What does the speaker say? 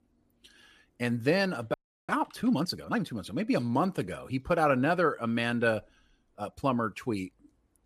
And then about two months ago, not even two months ago, maybe a month ago, he put out another Amanda uh, Plummer tweet.